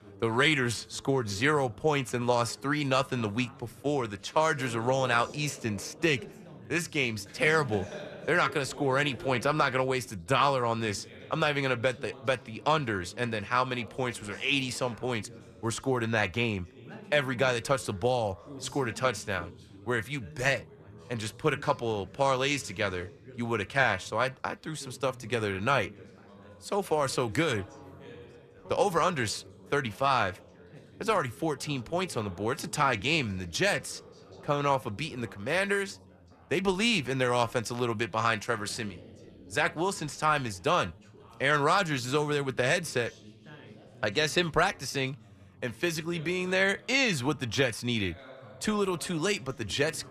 the Raiders scored zero points and lost three nothing the week before. The Chargers are rolling out Easton stick. This game's terrible. They're not going to score any points. I'm not going to waste a dollar on this. I'm not even going bet to the, bet the unders. And then how many points was there? 80 some points were scored in that game. Every guy that touched the ball scored a touchdown. Where if you bet and just put a couple parlays together, you would have cash. So I, I threw some stuff together tonight. So far, so good. The over unders, 35. There's already 14 points on the board. It's a tie game. And the Jets coming off of beating the commanders, they believe in their offense a little bit behind Trevor Simeon. Zach Wilson's time is done. Aaron Rodgers is over there with the headset. I guess him practicing and physically being there is what the Jets needed. Too little, too late, but the Jets